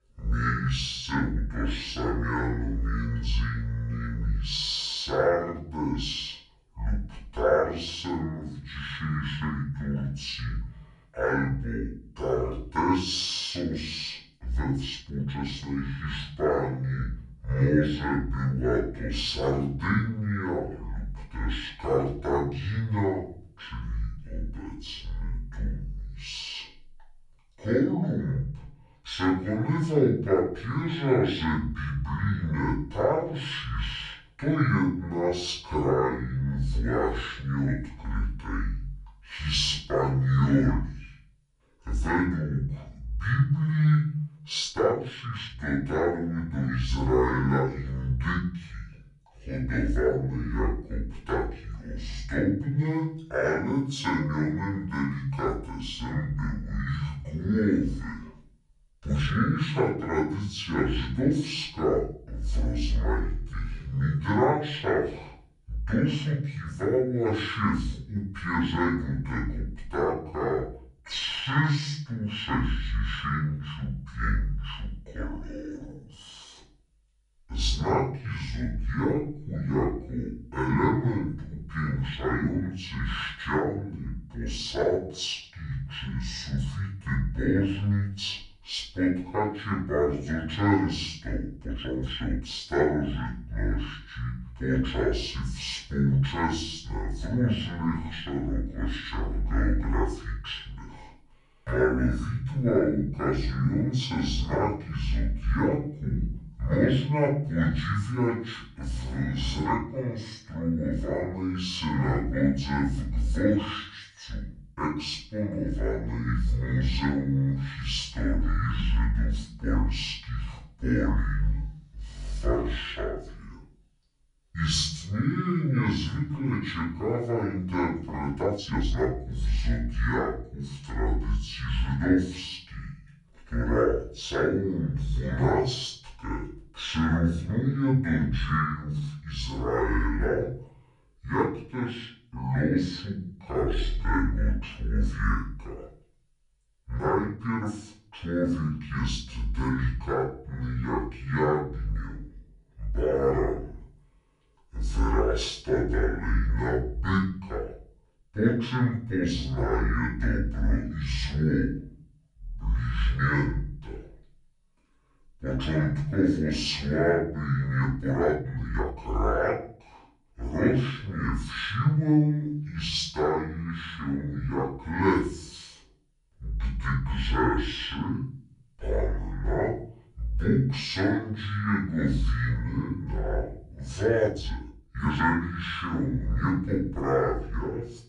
Miejsce utożsamiano między innymi z Sardes lub Tarsem w dzisiejszej Turcji, albo Tartessos we współczesnej Hiszpanii. Może była to Sardynia lub też Kartagina, czyli obecny Tunis. Kolumb Przekonywał papieża, że Biblijne Tarsisz to jedna z krain właśnie odkrytej Hispanioli. Według Biblii starsiż dotarły do Izraela indyki, hodowane jako ptaki ozdobne, ale cenionym delikatesem były ich głowy. Późniejsza tradycja żydowska w rozmaitych midraszach doszukiwała się w upierzeniu tego ptaka 365 kolorów. Znaki Zodiaku jako element upiększający ściany, posadzki czy sufity bożnic spotkacie bardzo często, począwszy od starożytności po czasy współczesne w różnych szerokościach geograficznych. Malowidła ukazujące znaki Zodiaku można podziwiać w zrekonstruowanej synagodze w Gwoźdzcu, eksponowanej w Muzeum Historii Żydów Polskich, Polin w Warszawie. Istnieje niezwykle ciekawa interpretacja znaków Zodiaku w tradycji żydowskiej, która całą dwunastkę przyrównuje do dziejów Izraela, jak też losu każdego człowieka. Najpierw człowiek jest delikatny jak jagnię, baran, wyrasta dalej na byka, po czym poznaje dobro i zło, bliźnięta. Początkowo słaby i nieporadny jak rak, rośnie w siłę i staje się jak lew. Gdy grzeszy, panna, Bóg sądzi jego winy na wadze. Jeżeli się nie poprawia, w